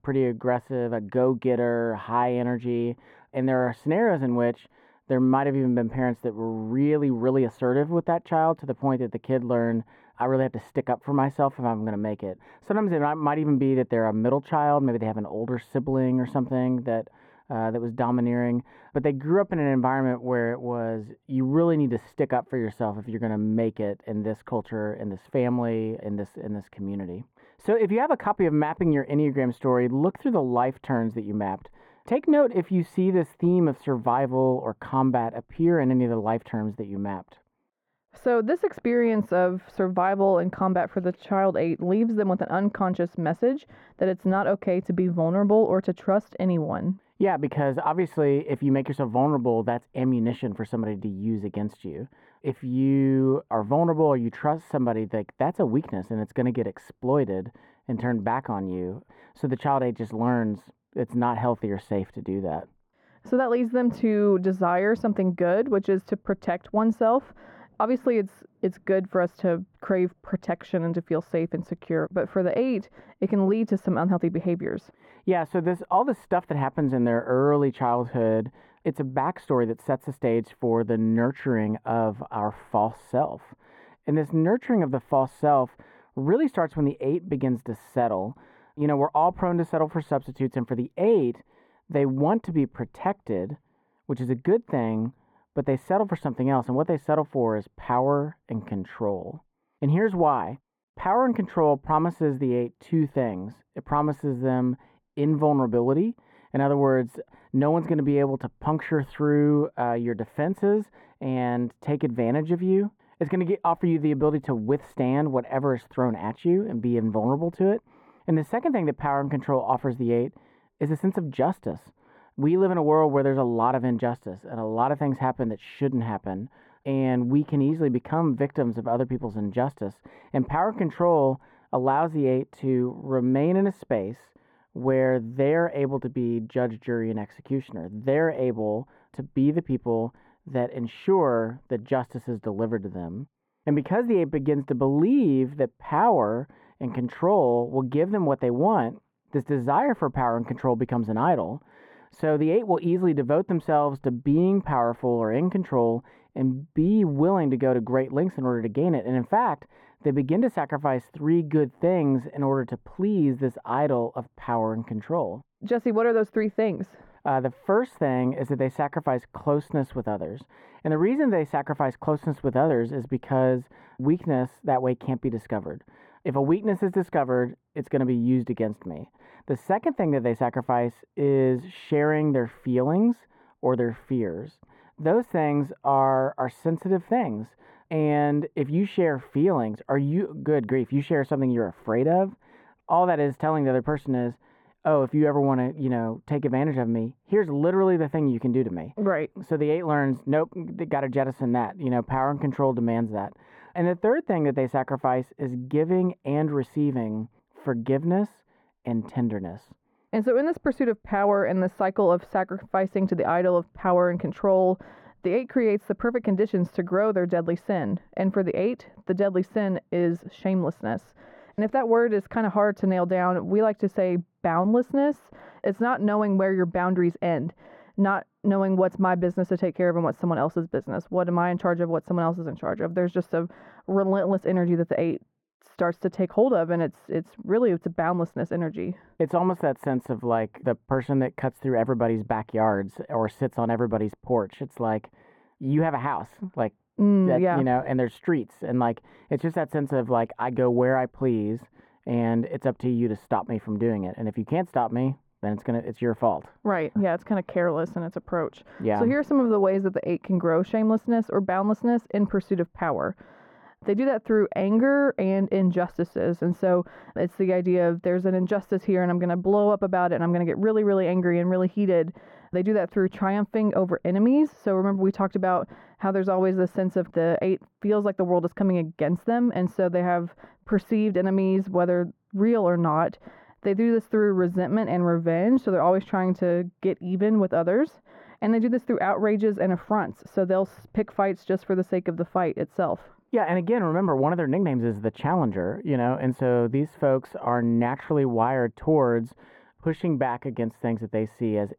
pretty aggressive, a go-getter, high energy, and there are scenarios in which. There might have even been parents that were really, really assertive with that child to the point that the kid learned, I really have to stick up for myself if I'm going to make it. Sometimes it might even be that they're a middle child, maybe they have an older sibling or something that. Uh, that was domineering, but they grew up in an environment where it was you really need to stick up for yourself if you're gonna make it in this culture, in this family, in this in this community. So if you have a copy of Mapping your Enneagram story, look through the life turns that you mapped. Take note if you see this theme of survival or combat appear in any of the life terms that you mapped. So this experience of survival and combat for the child eight leaves them with an unconscious message that it's not okay to be vulnerable or to trust anyone. Yeah, because obviously if you make yourself vulnerable, that's ammunition for somebody to use against you. If you are vulnerable or you trust somebody, like that's a weakness and it's gonna get exploited and turned back on you. So the child eight just learns it's not healthy or safe to do that. So that leads them to desire something good, which is to protect oneself. obviously, it's it's good for us to crave protection and to feel safe and secure. But for the eight, it can lead to some unhealthy behaviors, yeah. so this all this stuff that happens in their early childhood, it's a backstory that sets the stage for the nurturing of our false self. And this nurturing of the false self really starts when the eight begins to settle. You know, we're all prone to settle for substitutes. And for the eight, they want to be protected, which is a good thing, but they settle for something else. And what they settle for is power and control. And here's why power and control promises the eight two things. It promises them invulnerability. In other words, no one's gonna be able to puncture through uh, your defenses and take advantage of you. It's gonna get, offer you the ability to withstand whatever is thrown at you and be invulnerable to it. And the second thing that power and control offers the eight is a sense of justice we live in a world where there's a lot of injustice and a lot of things happen that shouldn't happen and we can easily become victims of other people's injustice and power control allows the ape to remain in a space where they're able to be judge jury and executioner they're able to be the people that ensure that justice is delivered to them and because the ape begins to believe that power and control will give them what they want this desire for power and control becomes an idol. So the eight will easily devote themselves to being powerful or in control and be willing to go to great lengths in order to gain it. And in fact, they begin to sacrifice three good things in order to please this idol of power and control. Jesse, what are those three things? Uh, the first thing is that they sacrifice closeness with others. And the reason they sacrifice closeness with others is because weakness that way can't be discovered. If a weakness is discovered, it's going to be used against me. The second thing that they sacrifice is sharing their feelings or their fears. Those things are, are sensitive things. And if you share feelings, are you good grief? You share something you're afraid of? All that is telling the other person is, oh if you ever want to you know take advantage of me here's literally the thing you can do to me right so the eight learns nope they got to jettison that you know power and control demands that and the third thing that they sacrifice is giving and receiving forgiveness and tenderness and so, in this pursuit of power and the cycle of sacrificing to the idol of power and control, the eight creates the perfect conditions to grow their deadly sin. And for the eight, the deadly sin is shamelessness. And if that word is kind of hard to nail down, we like to say boundlessness. It's not knowing where your boundaries end, not knowing what's my business to take care of and what's someone else's business. What am I in charge of, what someone else is in charge of? There's just a relentless energy that the eight. Starts to take hold of, and it's it's really it's a boundlessness energy. It's almost that sense of like the person that cuts through everybody's backyards or sits on everybody's porch. It's like you have a house, like mm, that, yeah. you know, and there's streets, and like it's just that sense of like I go where I please, and it's up to you to stop me from doing it. And if you can't stop me, then it's gonna it's your fault. Right? Yeah. It's kind of careless in its approach. Yeah. So here are some of the ways that the eight can grow shamelessness or boundlessness in pursuit of power. They do that through anger and injustices. And so it's the idea of there's an injustice here and I'm going to blow up about it and I'm going to get really, really angry and really heated. They do that through triumphing over enemies. So remember, we talked about how there's always a sense of the eight feels like the world is coming against them. And so they have perceived enemies, whether real or not. They do this through resentment and revenge. So they're always trying to get even with others. And they do this through outrages and affronts. So they'll pick fights just for the sake of the fight itself. Yeah. And again, remember, one of their nicknames is the challenger, you know? And so these folks are naturally wired towards pushing back against things that they see as